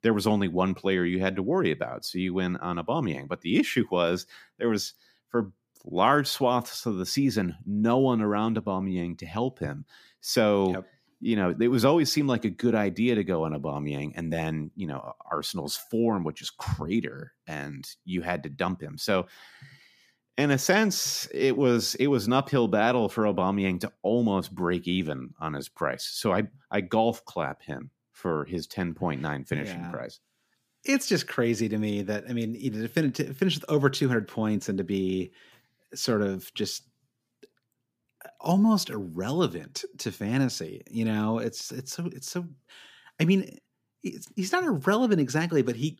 there was only one player you had to worry about. So you went on Aubameyang, but the issue was there was for large swaths of the season no one around Aubameyang to help him. So yep. You know, it was always seemed like a good idea to go on Yang and then you know Arsenal's form would just crater, and you had to dump him. So, in a sense, it was it was an uphill battle for Yang to almost break even on his price. So I I golf clap him for his ten point nine finishing yeah. price. It's just crazy to me that I mean, to finish, to finish with over two hundred points and to be sort of just. Almost irrelevant to fantasy, you know. It's it's so it's so. I mean, it's, he's not irrelevant exactly, but he